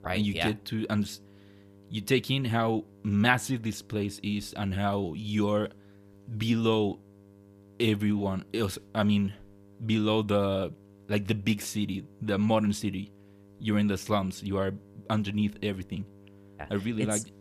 Right. And you yeah. get to and you take in how massive this place is and how you're below everyone else i mean below the like the big city the modern city you're in the slums you are underneath everything yeah. i really it's,